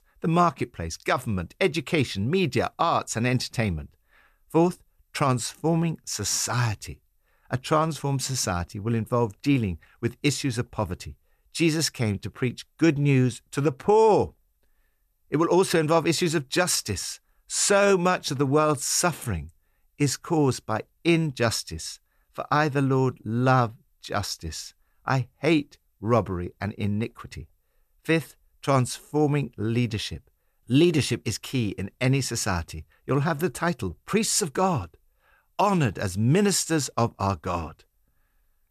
the marketplace, government, education, media, arts, and entertainment. Fourth, transforming society. A transformed society will involve dealing with issues of poverty. Jesus came to preach good news to the poor. It will also involve issues of justice. So much of the world's suffering is caused by injustice, for I the Lord love justice i hate robbery and iniquity. fifth, transforming leadership. leadership is key in any society. you'll have the title, priests of god. honoured as ministers of our god.